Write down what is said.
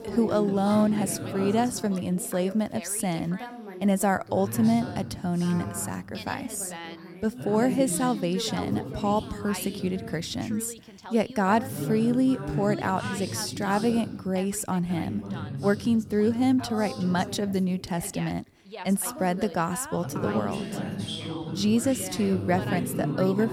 who alone has freed us from the enslavement of sin and is our ultimate atoning sacrifice. Before his salvation, Paul persecuted Christians, yet God freely poured out his extravagant grace on him, working through him to write much of the New Testament and spread the gospel to the world. Jesus too referenced the